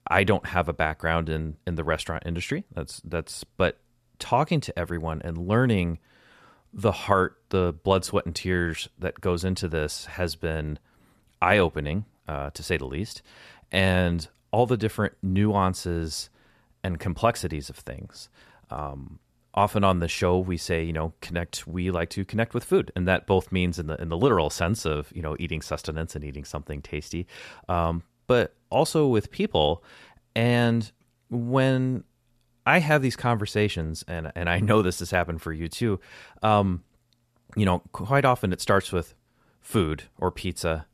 I don't have a background in in the restaurant industry. That's that's but talking to everyone and learning. The heart, the blood, sweat, and tears that goes into this has been eye-opening, uh, to say the least, and all the different nuances and complexities of things. Um, often on the show, we say, you know, connect. We like to connect with food, and that both means in the in the literal sense of you know eating sustenance and eating something tasty, um, but also with people. And when I have these conversations, and, and I know this has happened for you too. Um, you know, quite often it starts with food or pizza,